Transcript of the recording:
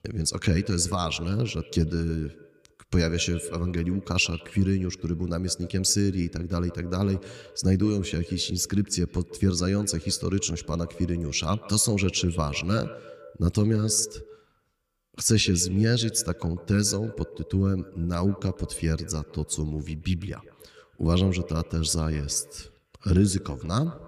Więc, okej, okay, to jest ważne, że kiedy pojawia się w Ewangelii Łukasza, Kwiryniusz, który był namiestnikiem Syrii i tak dalej, i tak dalej, znajdują się jakieś inskrypcje potwierdzające historyczność pana Kwiryniusza. To są rzeczy ważne. Natomiast chcę się zmierzyć z taką tezą pod tytułem: Nauka potwierdza to, co mówi Biblia. Uważam, że ta teza jest. Ryzykowna,